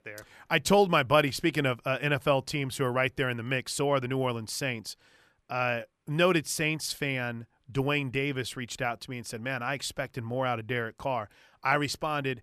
there. I told my buddy, speaking of uh, NFL teams who are right there in the mix, so are the New Orleans Saints. Uh, noted Saints fan, Dwayne Davis, reached out to me and said, Man, I expected more out of Derek Carr. I responded,